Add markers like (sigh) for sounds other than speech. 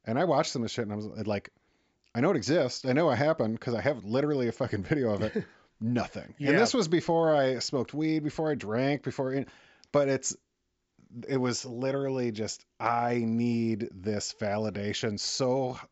And I watched some of shit, and I was like. like I know it exists. I know it happened because I have literally a fucking video of it. (laughs) Nothing, yeah. and this was before I smoked weed, before I drank, before. I, but it's it was literally just I need this validation so